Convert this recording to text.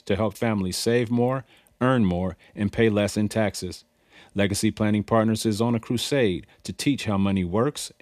to help families save more, earn more, and pay less in taxes. Legacy Planning Partners is on a crusade to teach how money works